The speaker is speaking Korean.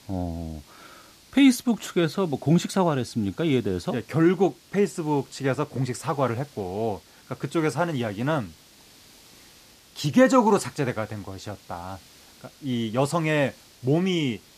페이스북 측에서 뭐 공식 사과를 했습니까 이에 대해서 네, 결국 페이스북 측에서 공식 사과를 했고 그러니까 그쪽에서 하는 이야기는 기계적으로 삭제가 된 것이었다 그러니까 이 여성의 몸이